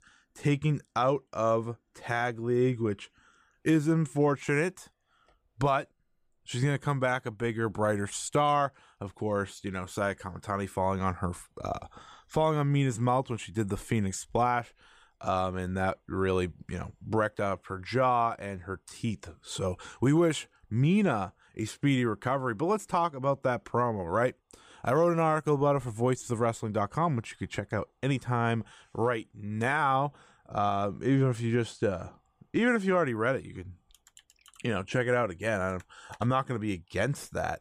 taken out of tag league which is unfortunate but she's gonna come back a bigger brighter star of course you know saya Kamatani falling on her uh falling on Mina's mouth when she did the Phoenix Splash, um, and that really, you know, wrecked up her jaw and her teeth. So we wish Mina a speedy recovery, but let's talk about that promo, right? I wrote an article about it for VoicesOfWrestling.com, which you could check out anytime right now. Uh, even if you just... Uh, even if you already read it, you can, you know, check it out again. I'm, I'm not going to be against that,